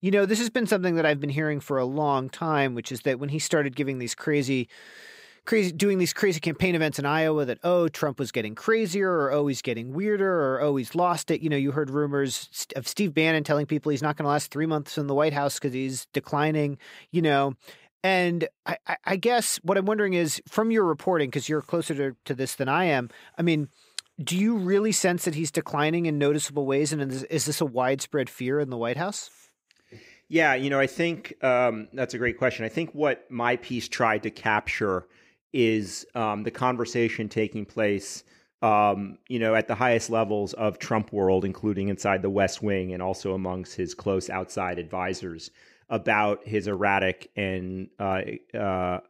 you know this has been something that I've been hearing for a long time. Which is that when he started giving these crazy, crazy, doing these crazy campaign events in Iowa, that oh, Trump was getting crazier, or oh, he's getting weirder, or oh, he's lost it. You know, you heard rumors of Steve Bannon telling people he's not going to last three months in the White House because he's declining. You know, and I, I guess what I'm wondering is from your reporting because you're closer to, to this than I am. I mean. Do you really sense that he's declining in noticeable ways? And is, is this a widespread fear in the White House? Yeah, you know, I think um, that's a great question. I think what my piece tried to capture is um, the conversation taking place, um, you know, at the highest levels of Trump world, including inside the West Wing and also amongst his close outside advisors about his erratic and